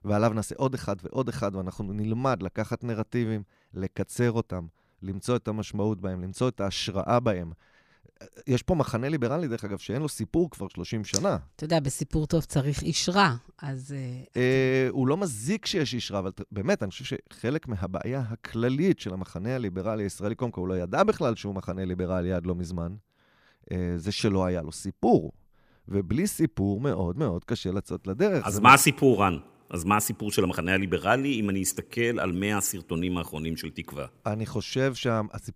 ועליו נעשה עוד אחד ועוד אחד, ואנחנו נלמד לקחת נרטיבים, לקצר אותם, למצוא את המשמעות בהם, למצוא את ההשראה בהם. יש פה מחנה ליברלי, דרך אגב, שאין לו סיפור כבר 30 שנה. אתה יודע, בסיפור טוב צריך איש רע, אז... הוא לא מזיק שיש איש רע, אבל באמת, אני חושב שחלק מהבעיה הכללית של המחנה הליברלי הישראלי, קודם כול, הוא לא ידע בכלל שהוא מחנה ליברלי עד לא מזמן, זה שלא היה לו סיפור. ובלי סיפור מאוד מאוד קשה לצאת לדרך. אז מה הסיפור, רן? אז מה הסיפור של המחנה הליברלי, אם אני אסתכל על מאה הסרטונים האחרונים של תקווה? אני חושב